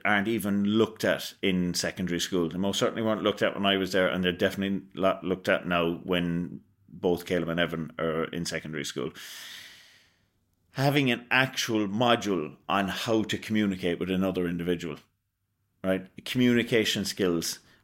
aren't even looked at in secondary school. They most certainly weren't looked at when I was there and they're definitely not looked at now when both Caleb and Evan are in secondary school. Having an actual module on how to communicate with another individual, right? Communication skills.